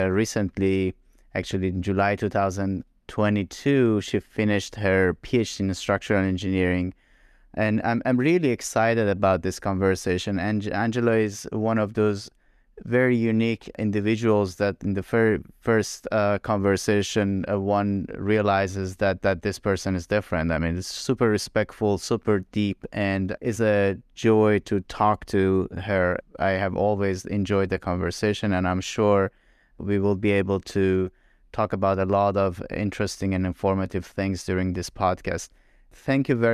recently, actually in July 2022, she finished her PhD in structural engineering. And I'm, I'm really excited about this conversation. And Angela is one of those. Very unique individuals that in the very first uh, conversation, uh, one realizes that that this person is different. I mean, it's super respectful, super deep, and is a joy to talk to her. I have always enjoyed the conversation, and I'm sure we will be able to talk about a lot of interesting and informative things during this podcast. Thank you